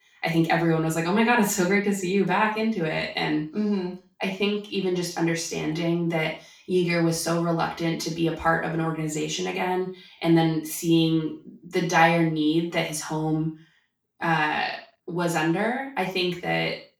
I think everyone was like, "Oh my god, it's so great to see you back into it." And mm-hmm. I think even just understanding that Yeager was so reluctant to be a part of an organization again, and then seeing the dire need that his home uh, was under, I think that,